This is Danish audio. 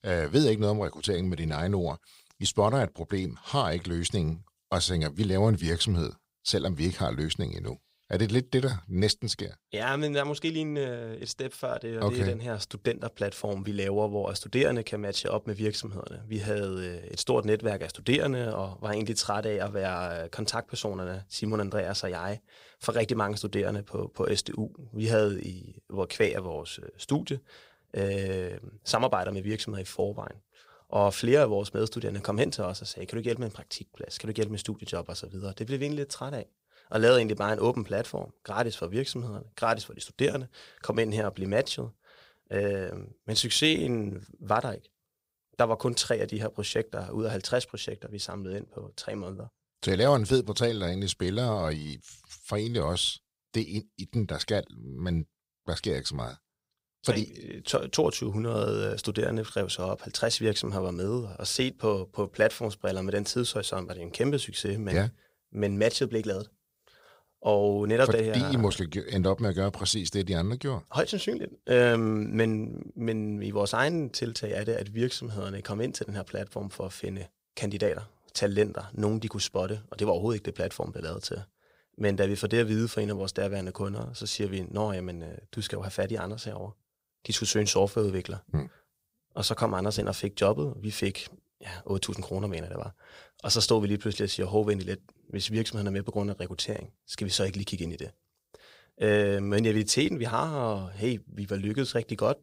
det er, ved. ved ikke noget om rekrutteringen med dine egne ord, I spotter et problem, har ikke løsningen og sænker, vi laver en virksomhed, selvom vi ikke har en løsningen endnu. Er det lidt det, der næsten sker? Ja, men der er måske lige en, et step før det, og okay. det er den her studenterplatform, vi laver, hvor studerende kan matche op med virksomhederne. Vi havde et stort netværk af studerende, og var egentlig træt af at være kontaktpersonerne, Simon Andreas og jeg, for rigtig mange studerende på, på SDU. Vi havde i vores kvæg af vores studie øh, samarbejder med virksomheder i forvejen. Og flere af vores medstuderende kom hen til os og sagde, kan du hjælpe med en praktikplads, kan du hjælpe med studiejob? og studiejob osv.? Det blev vi egentlig lidt træt af og lavede egentlig bare en åben platform, gratis for virksomhederne, gratis for de studerende, kom ind her og blev matchet. Øh, men succesen var der ikke. Der var kun tre af de her projekter, ud af 50 projekter, vi samlede ind på tre måneder. Så jeg laver en fed portal, der egentlig spiller, og I får også det ind i den, der skal, men der sker ikke så meget. Fordi 2200 studerende skrev sig op, 50 virksomheder var med, og set på, på platformsbriller med den tidshorisont var det en kæmpe succes, men, ja. men matchet blev ikke lavet. Og netop det her... Fordi da jeg, I måske g- endte op med at gøre præcis det, de andre gjorde? Højst sandsynligt. Øhm, men, men i vores egen tiltag er det, at virksomhederne kom ind til den her platform for at finde kandidater, talenter, nogen, de kunne spotte. Og det var overhovedet ikke det, platform blev lavet til. Men da vi får det at vide fra en af vores derværende kunder, så siger vi, Nå, men du skal jo have fat i Anders herovre. De skulle søge en softwareudvikler. Mm. Og så kom Anders ind og fik jobbet, vi fik... Ja, 8.000 kroner, mener det var. Og så står vi lige pludselig og siger, at lidt, hvis virksomheden er med på grund af rekruttering, skal vi så ikke lige kigge ind i det? Øh, men vi vi har, og hey, vi var lykkedes rigtig godt